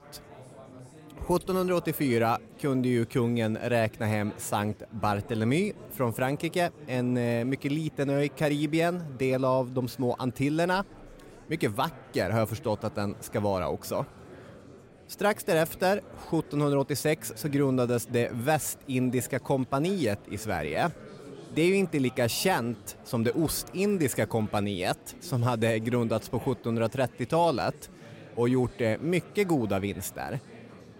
1784 kunde ju kungen räkna hem Sankt Barthélemy från Frankrike, en mycket liten ö i Karibien, del av de små Antillerna. Mycket vacker har jag förstått att den ska vara också. Strax därefter, 1786, så grundades det Västindiska kompaniet i Sverige. Det är ju inte lika känt som det Ostindiska kompaniet, som hade grundats på 1730-talet och gjort mycket goda vinster.